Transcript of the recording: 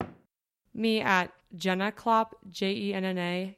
me at jenna klop j-e-n-n-a